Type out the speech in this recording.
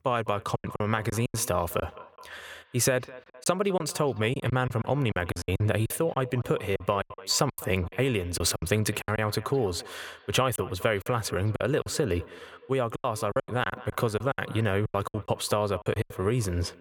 by a comment from a magazine staffer. He said, Somebody once told me, a man from Omni magazine, that he thought I'd been put here by something, aliens or something, to carry out a cause, which I thought was very flattering but a little silly. We Are Glass, I wrote that because of that, you know, like all pop stars are put here for reasons.